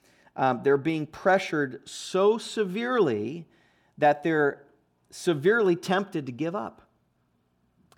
Um, they're being pressured so severely that they're severely tempted to give up,